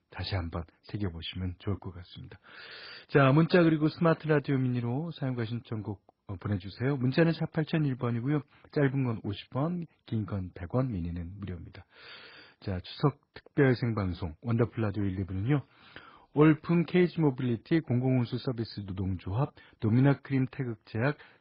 다시 한번 새겨보시면 좋을 것 같습니다. 자, 문자 그리고 스마트 라디오 미니로 사용하 신청 곡 보내주세요. 문자는 4800 1번이고요. 짧은 건5 0원긴건 100원, 미니는 무료입니다. 자, 추석 특별 생방송, 원더풀 라디오 1, 2부는요. 월품 케이지 모빌리티 공공운수 서비스 노동조합 노미나 크림 태극제약